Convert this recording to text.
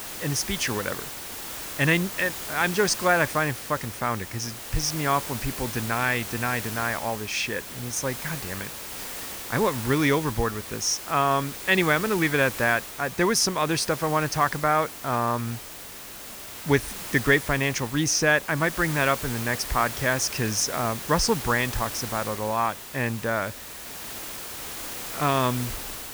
in a speech or whatever and I and I'm just glad I finally fucking found it because it pisses me off when people deny deny deny all this shit and it's like god damn it I went really overboard with this. Um, anyway, I'm going to leave it at that. Uh, there was some other stuff I want to talk about um, with the great financial reset. I might bring that up in the next podcast because uh, Russell Brand talks about it a lot and. Uh, um,